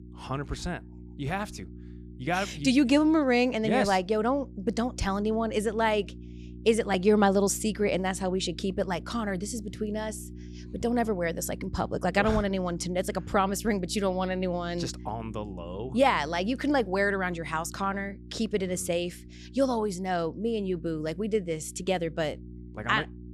hundred percent. You have to. You gotta you, Do you give him a ring and then yes. you're like, yo, don't but don't tell anyone? Is it like is it like you're my little secret, and that's how we should keep it? Like Connor, this is between us, but don't ever wear this like in public. Like I don't want anyone to. It's like a promise ring, but you don't want anyone. Just on the low. Yeah, like you can like wear it around your house, Connor. Keep it mm-hmm. in a safe. You'll always know me and you, Boo. Like we did this together, but like I,